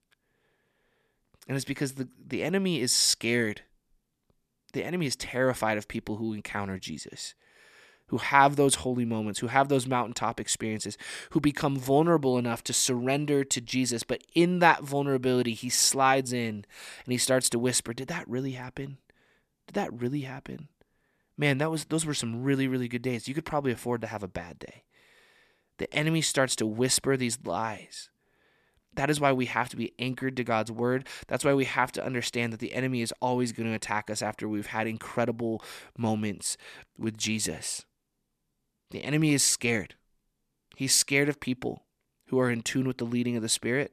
And it's because the, the enemy is scared, the enemy is terrified of people who encounter Jesus. Who have those holy moments, who have those mountaintop experiences, who become vulnerable enough to surrender to Jesus, but in that vulnerability, he slides in and he starts to whisper. Did that really happen? Did that really happen? Man, that was those were some really, really good days. You could probably afford to have a bad day. The enemy starts to whisper these lies. That is why we have to be anchored to God's word. That's why we have to understand that the enemy is always going to attack us after we've had incredible moments with Jesus. The enemy is scared. He's scared of people who are in tune with the leading of the Spirit,